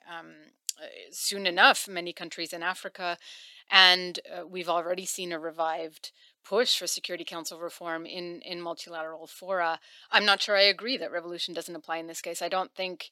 soon enough many countries in Africa, and uh, we've already seen a revived push for Security Council reform in in multilateral fora. I'm not sure. I agree that revolution doesn't apply in this case. I don't think